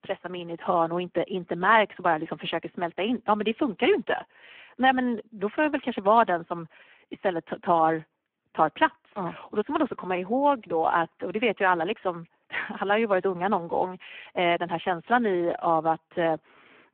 pressar mig in i ett hörn och inte, inte märks och bara liksom försöker smälta in? Ja, men det funkar ju inte. Nej, men då får jag väl kanske vara den som istället tar, tar plats. Ja. Och Då ska man också komma ihåg, då att, och det vet ju alla, liksom alla har ju varit unga någon gång. Den här känslan i av att,